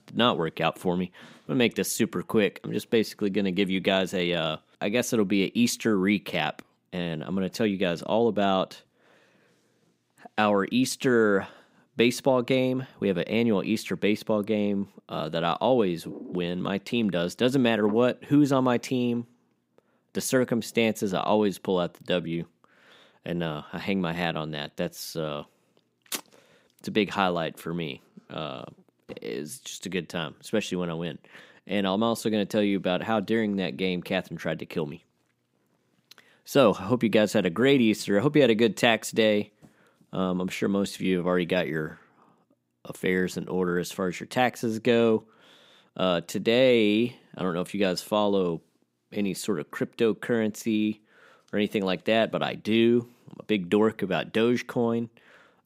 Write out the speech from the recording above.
did not work out for me. I'm going to make this super quick. I'm just basically going to give you guys a, uh, I guess it'll be an Easter recap. And I'm going to tell you guys all about our Easter. Baseball game. We have an annual Easter baseball game uh, that I always win. My team does. Doesn't matter what, who's on my team, the circumstances. I always pull out the W, and uh, I hang my hat on that. That's uh, it's a big highlight for me. Uh, it's just a good time, especially when I win. And I'm also going to tell you about how during that game, Catherine tried to kill me. So I hope you guys had a great Easter. I hope you had a good tax day. Um, I'm sure most of you have already got your affairs in order as far as your taxes go. Uh, today, I don't know if you guys follow any sort of cryptocurrency or anything like that, but I do. I'm a big dork about Dogecoin.